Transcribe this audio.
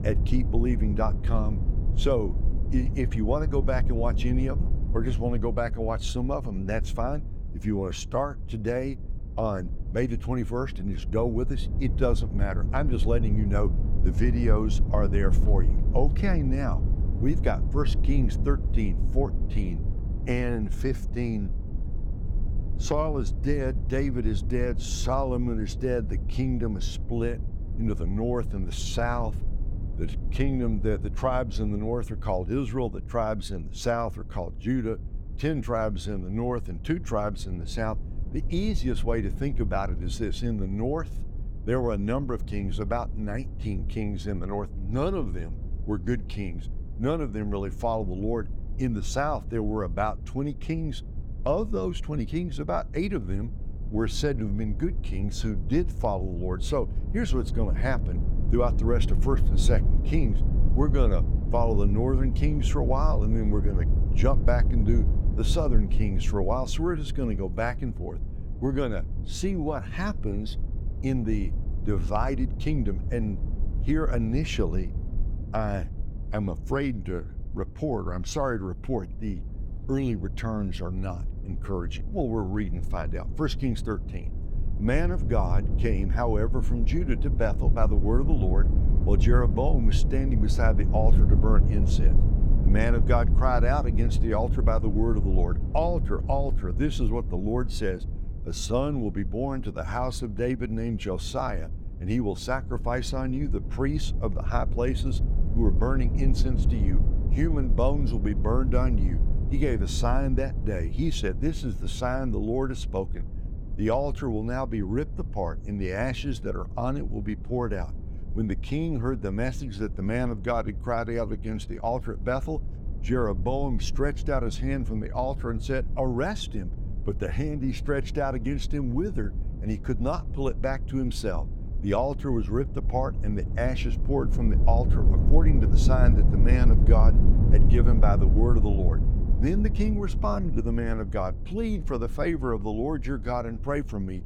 at keepbelieving.com so if you want to go back and watch any of them or just want to go back and watch some of them that's fine if you want to start today on May the 21st and just go with us it doesn't matter i'm just letting you know the videos are there for you okay now we've got first Kings 13 14 and 15 Saul is dead David is dead Solomon is dead the kingdom is split into the north and the south the kingdom that the tribes in the north are called Israel the tribes in the south are called Judah ten tribes in the north and two tribes in the south the easiest way to think about it is this in the north, there were a number of kings, about 19 kings in the north. None of them were good kings. None of them really followed the Lord. In the south, there were about 20 kings. Of those 20 kings, about eight of them were said to have been good kings who did follow the Lord. So here's what's going to happen throughout the rest of 1st and 2nd kings. We're going to follow the northern kings for a while, and then we're going to jump back and do the southern kings for a while. So we're just going to go back and forth. We're going to see what happens. In the divided kingdom, and here initially, I am afraid to report, or I'm sorry to report, the early returns are not encouraging. Well, we're reading, find out. first Kings 13. A man of God came, however, from Judah to Bethel by the word of the Lord. While Jeroboam was standing beside the altar to burn incense, the man of God cried out against the altar by the word of the Lord. Altar, altar! This is what the Lord says. A son will be born to the house of David named Josiah, and he will sacrifice on you the priests of the high places who are burning incense to you. Human bones will be burned on you. He gave a sign that day. He said, This is the sign the Lord has spoken. The altar will now be ripped apart, and the ashes that are on it will be poured out. When the king heard the message that the man of God had cried out against the altar at Bethel, Jeroboam stretched out his hand from the altar and said, Arrest him. But the hand he stretched out against him withered, and he could not pull it back to himself. The altar was ripped apart, and the ashes poured from the altar, according to the sign that the man of God had given by the word of the Lord. Then the king responded to the man of God Plead for the favor of the Lord your God, and pray for me,